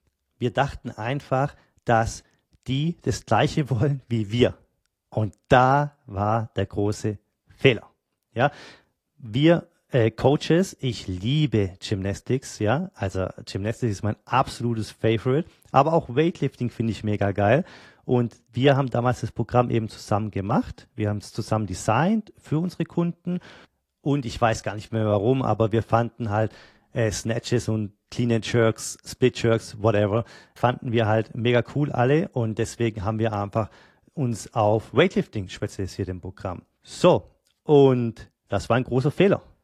Wir dachten einfach, dass die das Gleiche wollen wie wir. Und da war der große Fehler. Ja? Wir... Coaches, ich liebe Gymnastics. Ja, also Gymnastics ist mein absolutes Favorite, aber auch Weightlifting finde ich mega geil. Und wir haben damals das Programm eben zusammen gemacht. Wir haben es zusammen designt für unsere Kunden. Und ich weiß gar nicht mehr warum, aber wir fanden halt äh, Snatches und Clean and Jerks, Split Jerks, whatever, fanden wir halt mega cool alle. Und deswegen haben wir einfach uns auf Weightlifting spezialisiert im Programm. So, und das war ein großer Fehler